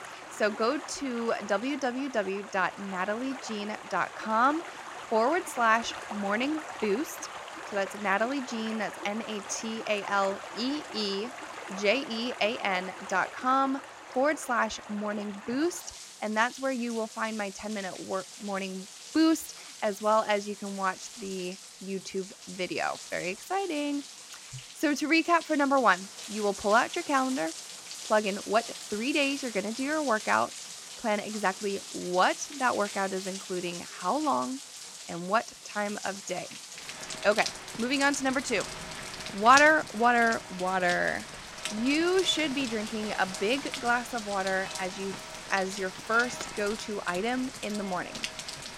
So go to www.nataliejean.com forward slash morning boost. So that's Natalie Jean. That's N-A-T-A-L-E-E, J E A N dot com forward slash morning boost. And that's where you will find my 10-minute work morning boost, as well as you can watch the YouTube video. Very exciting. So to recap for number one, you will pull out your calendar, plug in what three days you're gonna do your workout, plan exactly what that workout is including, how long, and what time of day okay moving on to number two water water water you should be drinking a big glass of water as you as your first go to item in the morning